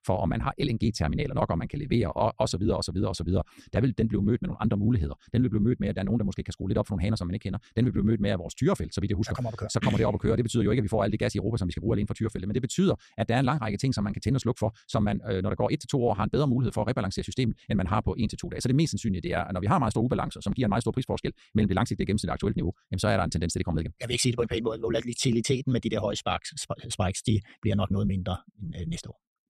for, om man har LNG-terminaler nok, om man kan levere og, og så videre og så videre og så videre, der vil den blive mødt med nogle andre muligheder. Den vil blive mødt med, at der er nogen, der måske kan skrue lidt op for nogle haner, som man ikke kender. Den vil blive mødt med, at vores tyrefelt, så vidt jeg husker, jeg kommer at så kommer det op og køre. Det betyder jo ikke, at vi får alt det gas i Europa, som vi skal bruge alene fra tyrefeltet, men det betyder, at der er en lang række ting, som man kan tænde og slukke for, som man man, når der går et til to år, har en bedre mulighed for at rebalancere systemet, end man har på en til to dage. Så det mest sandsynlige det er, at når vi har meget store ubalancer, som giver en meget stor prisforskel mellem det langsigtede gennemsnit og aktuelle niveau, så er der en tendens til, at det kommer ned igen. Jeg vil ikke sige det på en pæn måde. Volatiliteten med de der høje sparks, spikes, de bliver nok noget mindre end næste år.